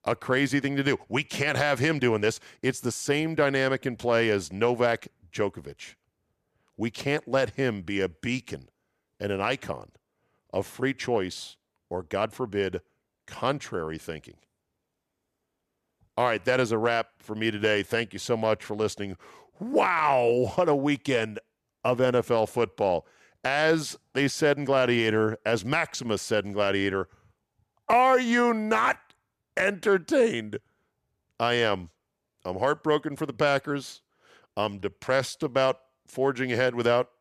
a crazy thing to do. We can't have him doing this. It's the same dynamic in play as Novak Djokovic. We can't let him be a beacon and an icon of free choice. Or, God forbid, contrary thinking. All right, that is a wrap for me today. Thank you so much for listening. Wow, what a weekend of NFL football. As they said in Gladiator, as Maximus said in Gladiator, are you not entertained? I am. I'm heartbroken for the Packers. I'm depressed about forging ahead without